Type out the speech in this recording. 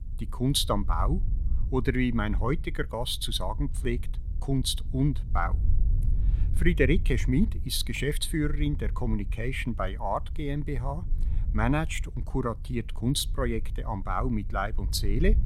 Die Kunst am Bau oder wie mein heutiger Gast zu sagen pflegt, Kunst und Bau. Friederike Schmidt ist Geschäftsführerin der Communication by Art GmbH. Managed und kuratiert Kunstprojekte am Bau mit Leib und Seele